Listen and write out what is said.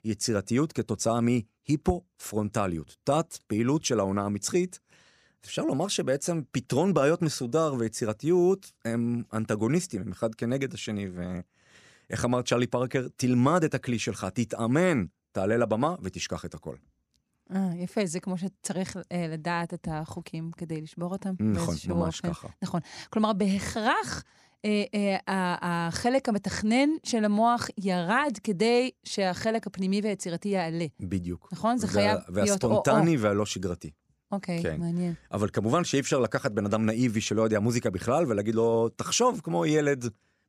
כתוצאה מ- היפו-פרונטליות, תת-פעילות של העונה המצחית. אפשר לומר שבעצם פתרון בעיות מסודר ויצירתיות הם אנטגוניסטיים, הם אחד כנגד השני, ואיך אמרת, שאלי פרקר, תלמד את הכלי שלך, תתאמן, תעלה לבמה ותשכח את הכל. אה, יפה, זה כמו שצריך לדעת את החוקים כדי לשבור אותם. נכון, ממש ככה. נכון, כלומר בהכרח... אה, אה, אה, החלק המתכנן של המוח ירד כדי שהחלק הפנימי והיצירתי יעלה. בדיוק. נכון? זה חייב וה, להיות או-או. והספונטני או. והלא שגרתי. אוקיי, כן. מעניין. אבל כמובן שאי אפשר לקחת בן אדם נאיבי שלא יודע מוזיקה בכלל ולהגיד לו, תחשוב כמו ילד